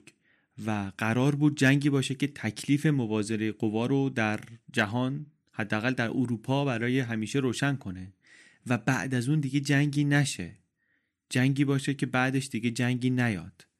و قرار بود جنگی باشه که تکلیف مواظره قوا رو در جهان حداقل در اروپا برای همیشه روشن کنه و بعد از اون دیگه جنگی نشه جنگی باشه که بعدش دیگه جنگی نیاد